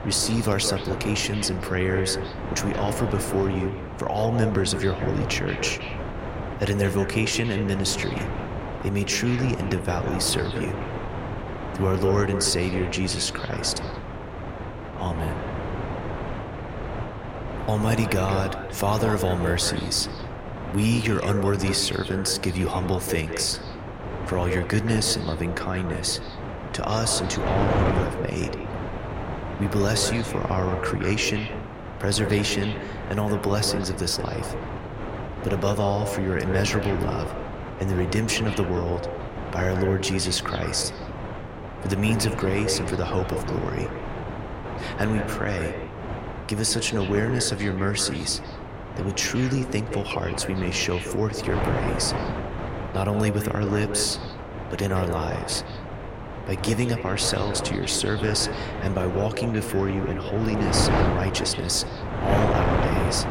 receive our supplications and prayers which we offer before you for all members of your holy church, that in their vocation and ministry they may truly and devoutly serve you. Through our Lord and Savior Jesus Christ. Amen. Almighty God, Father of all mercies, we, your unworthy servants, give you humble thanks for all your goodness and loving kindness to us and to all whom you have made. We bless you for our creation, preservation, and all the blessings of this life, but above all for your immeasurable love and the redemption of the world by our Lord Jesus Christ, for the means of grace and for the hope of glory. And we pray Give us such an awareness of your mercies that with truly thankful hearts we may show forth your praise, not only with our lips, but in our lives, by giving up ourselves to your service and by walking before you in holiness and righteousness all our days.